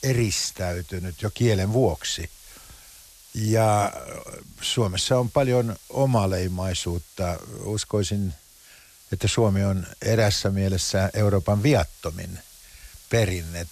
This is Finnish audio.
eristäytynyt jo kielen vuoksi. Ja Suomessa on paljon omaleimaisuutta. Uskoisin, että Suomi on erässä mielessä Euroopan viattomin perinne,